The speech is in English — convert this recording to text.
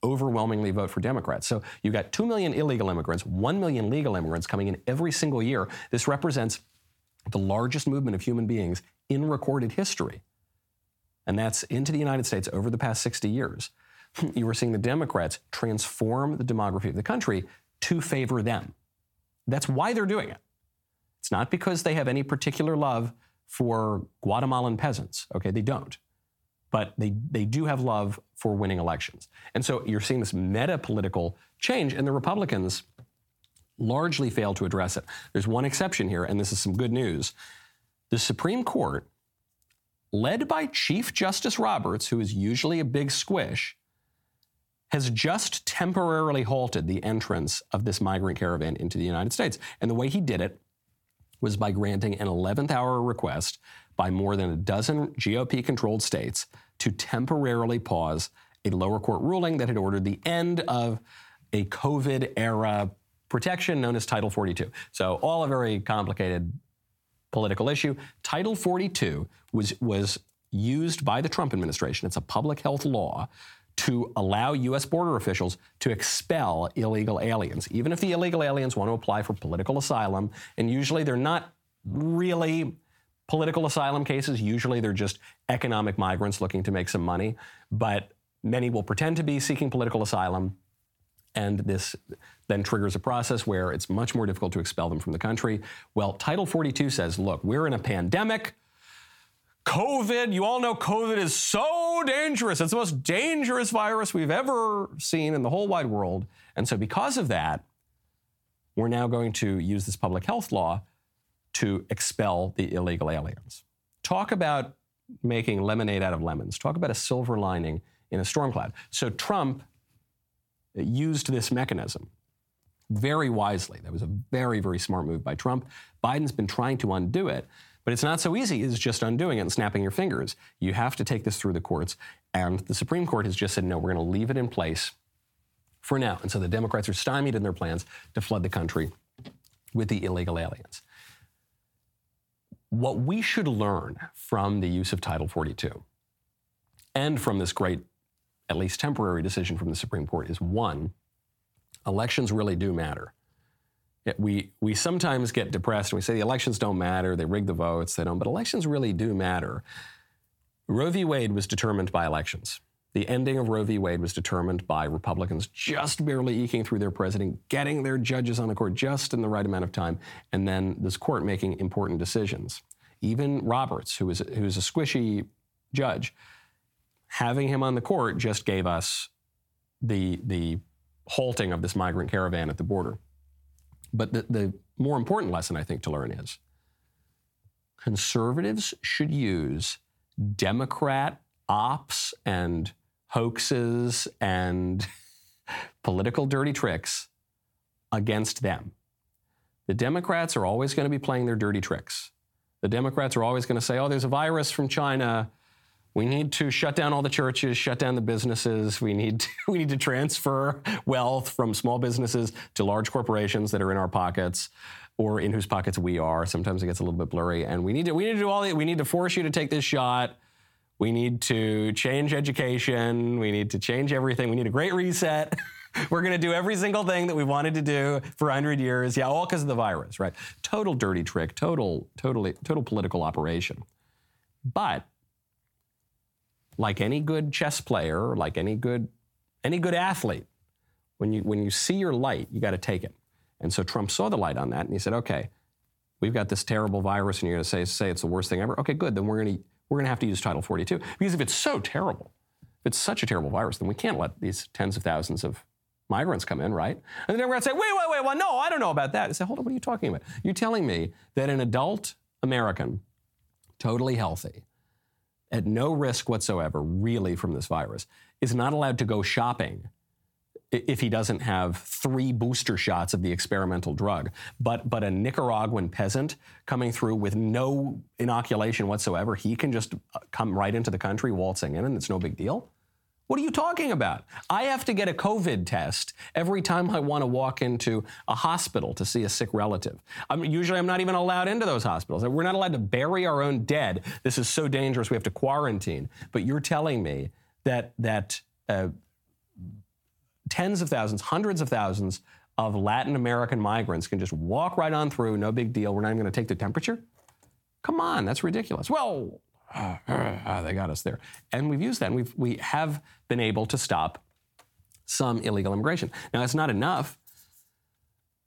Overwhelmingly vote for Democrats. So you've got two million illegal immigrants, one million legal immigrants coming in every single year. This represents the largest movement of human beings in recorded history. And that's into the United States over the past 60 years. You were seeing the Democrats transform the demography of the country to favor them. That's why they're doing it. It's not because they have any particular love for Guatemalan peasants, okay? They don't, but they they do have love. For winning elections, and so you're seeing this meta-political change, and the Republicans largely failed to address it. There's one exception here, and this is some good news: the Supreme Court, led by Chief Justice Roberts, who is usually a big squish, has just temporarily halted the entrance of this migrant caravan into the United States. And the way he did it was by granting an 11th-hour request by more than a dozen GOP-controlled states. To temporarily pause a lower court ruling that had ordered the end of a COVID era protection known as Title 42. So, all a very complicated political issue. Title 42 was, was used by the Trump administration. It's a public health law to allow U.S. border officials to expel illegal aliens, even if the illegal aliens want to apply for political asylum, and usually they're not really. Political asylum cases. Usually they're just economic migrants looking to make some money, but many will pretend to be seeking political asylum, and this then triggers a process where it's much more difficult to expel them from the country. Well, Title 42 says look, we're in a pandemic. COVID, you all know COVID is so dangerous. It's the most dangerous virus we've ever seen in the whole wide world. And so, because of that, we're now going to use this public health law. To expel the illegal aliens. Talk about making lemonade out of lemons. Talk about a silver lining in a storm cloud. So, Trump used this mechanism very wisely. That was a very, very smart move by Trump. Biden's been trying to undo it, but it's not so easy as just undoing it and snapping your fingers. You have to take this through the courts. And the Supreme Court has just said, no, we're going to leave it in place for now. And so the Democrats are stymied in their plans to flood the country with the illegal aliens. What we should learn from the use of Title 42 and from this great, at least temporary decision from the Supreme Court is one, elections really do matter. We, we sometimes get depressed and we say the elections don't matter, they rig the votes, they don't, but elections really do matter. Roe v. Wade was determined by elections. The ending of Roe v. Wade was determined by Republicans just barely eking through their president, getting their judges on the court just in the right amount of time, and then this court making important decisions. Even Roberts, who is, who is a squishy judge, having him on the court just gave us the, the halting of this migrant caravan at the border. But the, the more important lesson I think to learn is conservatives should use Democrat ops and hoaxes and political dirty tricks against them the democrats are always going to be playing their dirty tricks the democrats are always going to say oh there's a virus from china we need to shut down all the churches shut down the businesses we need to we need to transfer wealth from small businesses to large corporations that are in our pockets or in whose pockets we are sometimes it gets a little bit blurry and we need to we need to do all the, we need to force you to take this shot we need to change education. We need to change everything. We need a great reset. we're going to do every single thing that we wanted to do for 100 years. Yeah, all because of the virus, right? Total dirty trick. Total, totally, total political operation. But like any good chess player, like any good any good athlete, when you when you see your light, you got to take it. And so Trump saw the light on that, and he said, "Okay, we've got this terrible virus, and you're going to say say it's the worst thing ever." Okay, good. Then we're going to we're going to have to use title 42 because if it's so terrible if it's such a terrible virus then we can't let these tens of thousands of migrants come in right and then we're going to say wait wait wait well, no i don't know about that i said hold on what are you talking about you're telling me that an adult american totally healthy at no risk whatsoever really from this virus is not allowed to go shopping if he doesn't have three booster shots of the experimental drug but, but a nicaraguan peasant Coming through with no inoculation whatsoever, he can just come right into the country, waltzing in, and it's no big deal. What are you talking about? I have to get a COVID test every time I want to walk into a hospital to see a sick relative. I'm, usually, I'm not even allowed into those hospitals. We're not allowed to bury our own dead. This is so dangerous. We have to quarantine. But you're telling me that that uh, tens of thousands, hundreds of thousands of latin american migrants can just walk right on through no big deal we're not even gonna take the temperature come on that's ridiculous well uh, uh, they got us there and we've used that and we've, we have been able to stop some illegal immigration now that's not enough